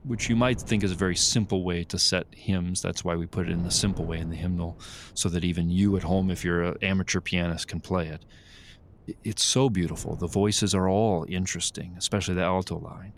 which you might think is a very simple way to set hymns that's why we put it in the simple way in the hymnal so that even you at home if you're an amateur pianist can play it it's so beautiful the voices are all interesting especially the alto line